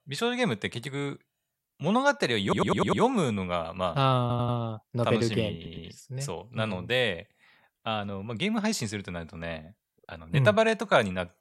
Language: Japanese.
少女ゲームって結局物語を読むのがまあ楽しい、ね、なので、うんあのまあ、ゲーム配信するとなると、ね、あのネタバレとかになっ